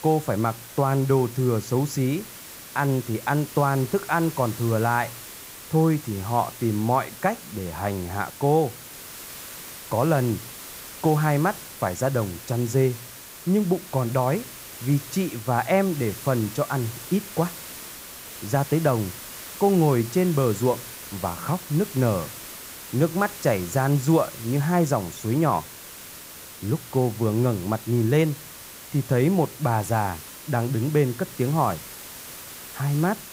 Cô phải mặc toàn đồ thừa xấu xí, ăn thì ăn toàn thức ăn còn thừa lại, thôi thì họ tìm mọi cách để hành hạ cô. Có lần, cô hai mắt phải ra đồng chăn dê, nhưng bụng còn đói vì chị và em để phần cho ăn ít quá. Ra tới đồng, cô ngồi trên bờ ruộng và khóc nức nở. Nước mắt chảy gian ruộng như hai dòng suối nhỏ. Lúc cô vừa ngẩng mặt nhìn lên, thì thấy một bà già đang đứng bên cất tiếng hỏi. Hai mắt,